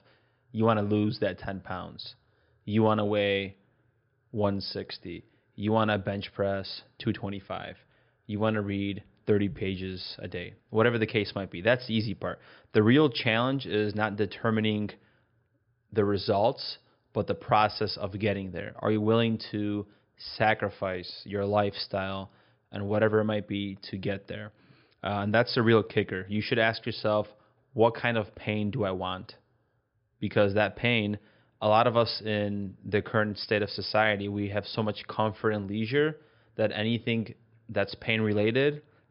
you wanna lose that 10 pounds, you wanna weigh 160. You want to bench press 225. You want to read 30 pages a day, whatever the case might be. That's the easy part. The real challenge is not determining the results, but the process of getting there. Are you willing to sacrifice your lifestyle and whatever it might be to get there? Uh, and that's the real kicker. You should ask yourself, what kind of pain do I want? Because that pain, a lot of us in the current state of society we have so much comfort and leisure that anything that's pain related